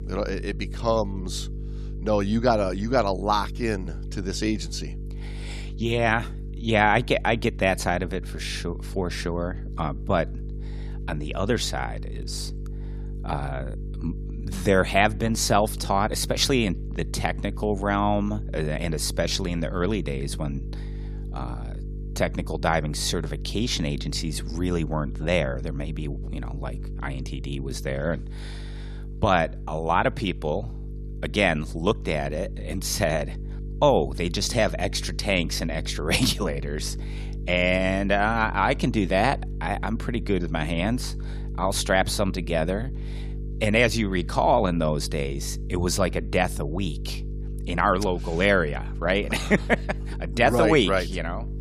You know, it, it becomes. No, you gotta you gotta lock in to this agency. Yeah, yeah, I get I get that side of it for sure. For sure. Uh, but on the other side is uh, there have been self taught, especially in the technical realm, uh, and especially in the early days when uh, technical diving certification agencies really weren't there. There may be, you know, like INTD was there, and, but a lot of people. Again, looked at it and said, "Oh, they just have extra tanks and extra regulators, and uh, I can do that. I, I'm pretty good with my hands. I'll strap some together. And as you recall, in those days, it was like a death a week in our local area, right? a death right, a week. Right. You know,